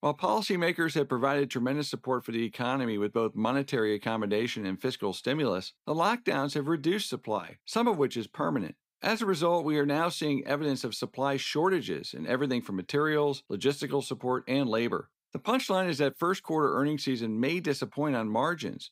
policymakers have provided tremendous support for the economy with both monetary accommodation and fiscal stimulus, the lockdowns have reduced supply, some of which is permanent. As a result, we are now seeing evidence of supply shortages in everything from materials, logistical support, and labor. The punchline is that first quarter earnings season may disappoint on margins,